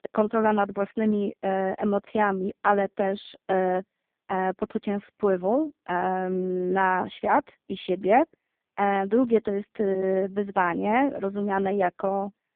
kontrola nad własnymi emocjami, ale też Poczuciem wpływu na świat i siebie. Drugie to jest wyzwanie, rozumiane jako